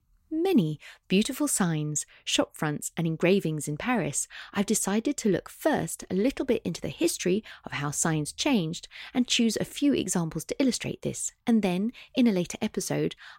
many beautiful signs shopfronts and engravings in paris i've decided to look first a little bit into the history of how signs changed and choose a few examples to illustrate this and then in a later episode